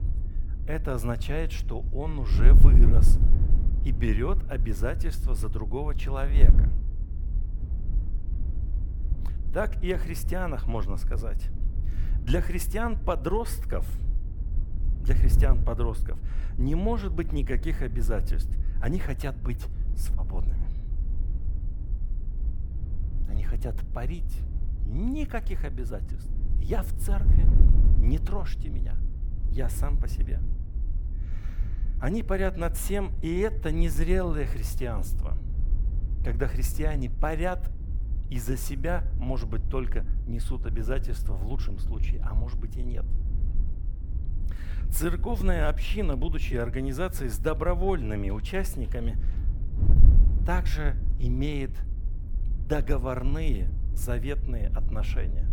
это означает, что он уже вырос и берет обязательства за другого человека. Так и о христианах можно сказать. Для христиан-подростков для христиан-подростков не может быть никаких обязательств. Они хотят быть свободными. Они хотят парить. Никаких обязательств. Я в церкви, не трожьте меня. Я сам по себе. Они парят над всем, и это незрелое христианство. Когда христиане парят и за себя, может быть, только несут обязательства в лучшем случае, а может быть и нет. Церковная община, будучи организацией с добровольными участниками, также имеет договорные заветные отношения.